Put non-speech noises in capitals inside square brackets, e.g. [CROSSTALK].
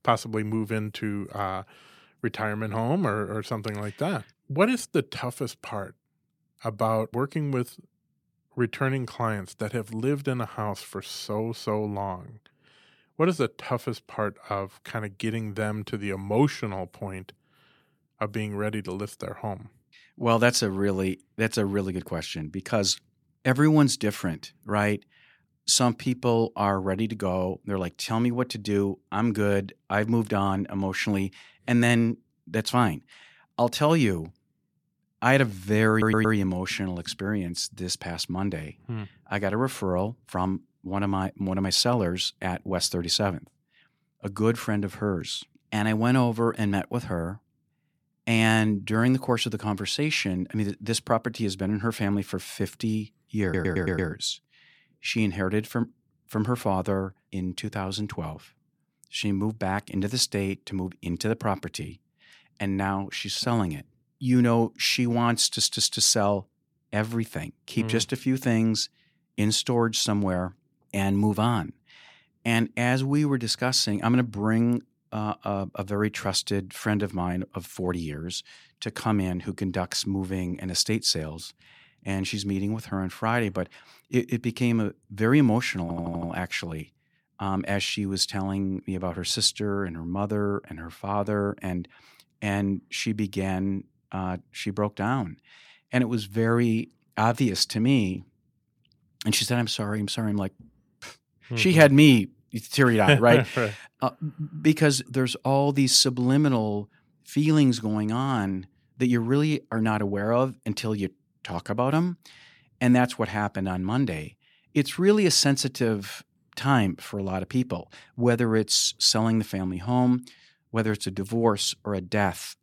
possibly move into uh retirement home or, or something like that what is the toughest part about working with returning clients that have lived in a house for so so long what is the toughest part of kind of getting them to the emotional point of being ready to lift their home well that's a really that's a really good question because everyone's different right some people are ready to go they're like tell me what to do i'm good i've moved on emotionally and then that's fine. I'll tell you I had a very emotional experience this past Monday. Hmm. I got a referral from one of my one of my sellers at West 37th, a good friend of hers, and I went over and met with her. And during the course of the conversation, I mean this property has been in her family for 50 years. She inherited from from her father in 2012. She moved back into the state to move into the property and now she's selling it you know she wants to sell everything keep mm-hmm. just a few things in storage somewhere and move on and as we were discussing i'm going to bring uh, a, a very trusted friend of mine of 40 years to come in who conducts moving and estate sales and she's meeting with her on friday but it, it became a very emotional actually um, as she was telling me about her sister and her mother and her father and and she began. Uh, she broke down, and it was very obvious to me. And she said, "I'm sorry. I'm sorry." I'm like, mm-hmm. she had me teary-eyed, [LAUGHS] [OUT], right? [LAUGHS] right. Uh, because there's all these subliminal feelings going on that you really are not aware of until you talk about them. And that's what happened on Monday. It's really a sensitive time for a lot of people, whether it's selling the family home. Whether it's a divorce or a death